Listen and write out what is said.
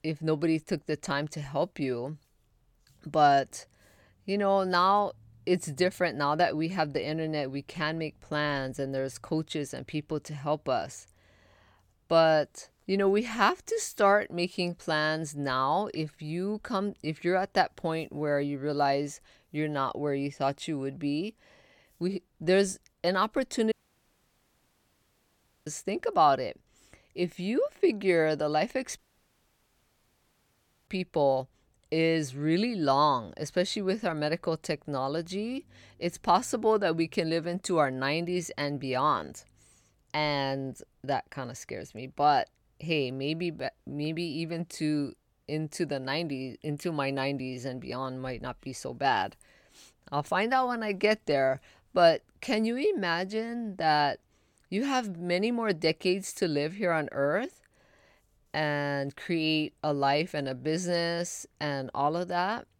if nobody took the time to help you but you know now it's different now that we have the internet, we can make plans and there's coaches and people to help us. But, you know, we have to start making plans now. If you come, if you're at that point where you realize you're not where you thought you would be, we, there's an opportunity Because think about it if you figure the life expectancy people is really long especially with our medical technology it's possible that we can live into our 90s and beyond and that kind of scares me but hey maybe maybe even to into the 90s into my 90s and beyond might not be so bad i'll find out when i get there but can you imagine that you have many more decades to live here on earth and create a life and a business and all of that.